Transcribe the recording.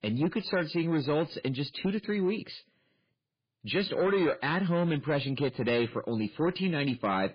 and you could start seeing results in just two to three weeks. Just order your at home impression kit today for only